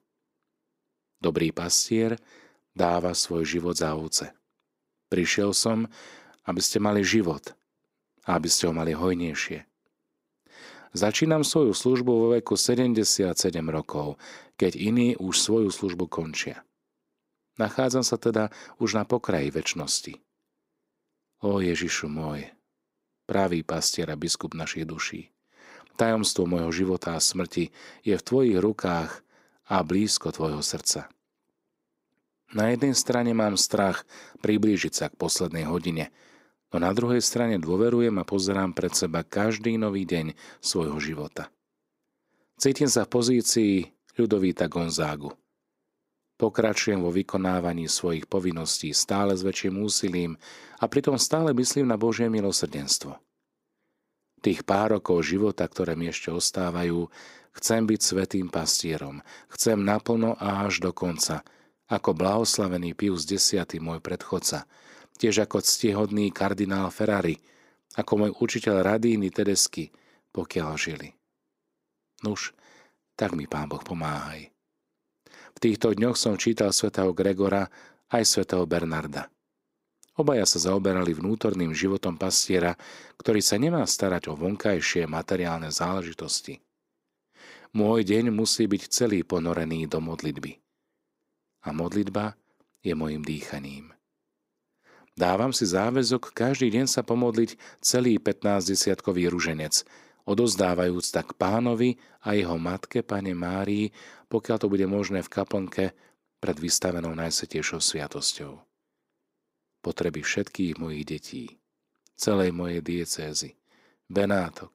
Dobrý pastier dáva svoj život za úce. Prišiel som, aby ste mali život a aby ste ho mali hojnejšie. Začínam svoju službu vo veku 77 rokov, keď iní už svoju službu končia. Nachádzam sa teda už na pokraji väčšnosti. O Ježišu môj, pravý pastier a biskup našich duší, tajomstvo môjho života a smrti je v Tvojich rukách a blízko tvojho srdca. Na jednej strane mám strach priblížiť sa k poslednej hodine, no na druhej strane dôverujem a pozerám pred seba každý nový deň svojho života. Cítim sa v pozícii ľudovíta Gonzágu. Pokračujem vo vykonávaní svojich povinností stále s väčším úsilím a pritom stále myslím na Božie milosrdenstvo. Tých pár rokov života, ktoré mi ešte ostávajú, Chcem byť svetým pastierom, chcem naplno a až do konca, ako bláoslavený Pius X môj predchodca, tiež ako ctihodný kardinál Ferrari, ako môj učiteľ Radíny Tedesky, pokiaľ žili. Nuž, tak mi Pán Boh pomáhaj. V týchto dňoch som čítal svetého Gregora aj svätého Bernarda. Obaja sa zaoberali vnútorným životom pastiera, ktorý sa nemá starať o vonkajšie materiálne záležitosti. Môj deň musí byť celý ponorený do modlitby. A modlitba je môjim dýchaním. Dávam si záväzok každý deň sa pomodliť celý 15 desiatkový ruženec, odozdávajúc tak pánovi a jeho matke, pane Márii, pokiaľ to bude možné v kaponke pred vystavenou najsetiešou sviatosťou. Potreby všetkých mojich detí, celej mojej diecézy,